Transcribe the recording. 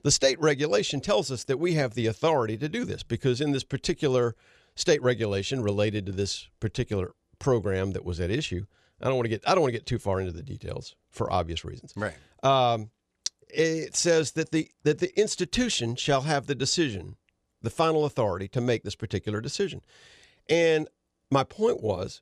the state regulation tells us that we have the authority to do this because in this particular state regulation related to this particular program that was at issue i don't want to get i don't want to get too far into the details for obvious reasons right um it says that the that the institution shall have the decision, the final authority to make this particular decision, and my point was,